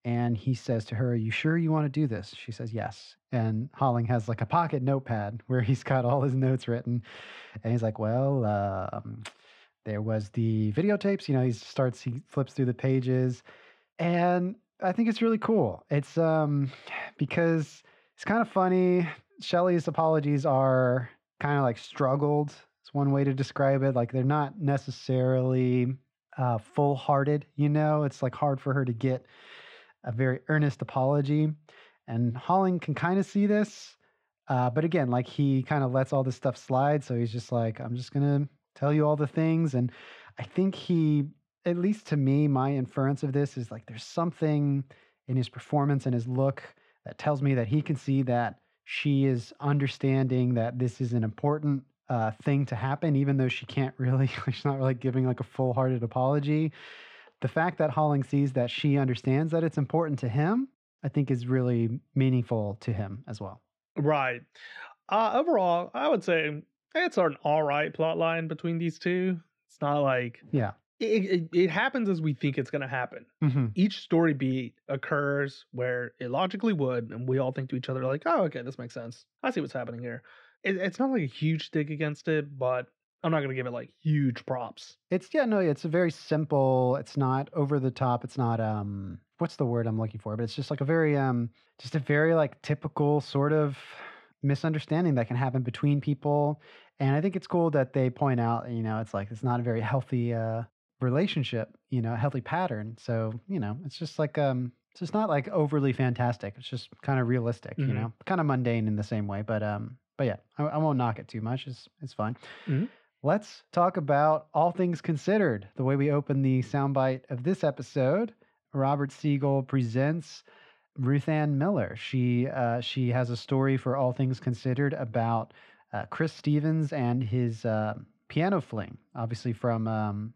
and he says to her, are you sure you want to do this? She says yes. And Holling has like a pocket notepad where he's got all his notes written. And he's like, well, um there was the videotapes you know he starts he flips through the pages and i think it's really cool it's um because it's kind of funny shelly's apologies are kind of like struggled it's one way to describe it like they're not necessarily uh full hearted you know it's like hard for her to get a very earnest apology and holling can kind of see this uh but again like he kind of lets all this stuff slide so he's just like i'm just gonna Tell you all the things, and I think he, at least to me, my inference of this is like there's something in his performance and his look that tells me that he can see that she is understanding that this is an important uh, thing to happen, even though she can't really, she's not really giving like a full hearted apology. The fact that Holling sees that she understands that it's important to him, I think, is really meaningful to him as well. Right. Uh Overall, I would say it's an all right plot line between these two. It's not like, yeah, it it, it happens as we think it's going to happen. Mm-hmm. Each story beat occurs where it logically would, and we all think to each other like, oh, okay, this makes sense. I see what's happening here. It, it's not like a huge stick against it, but I'm not going to give it like huge props. It's yeah, no, it's a very simple. It's not over the top. It's not, um, what's the word I'm looking for? But it's just like a very, um, just a very, like typical sort of misunderstanding that can happen between people and i think it's cool that they point out you know it's like it's not a very healthy uh, relationship you know a healthy pattern so you know it's just like um so it's not like overly fantastic it's just kind of realistic mm-hmm. you know kind of mundane in the same way but um but yeah i, I won't knock it too much it's it's fine mm-hmm. let's talk about all things considered the way we open the soundbite of this episode robert siegel presents Ruthann Miller. She uh, she has a story for All Things Considered about uh, Chris Stevens and his uh, piano fling, obviously from um,